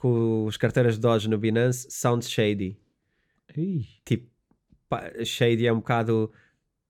as carteiras de Doge no Binance? Sounds shady. Uh. Tipo, shady é um bocado...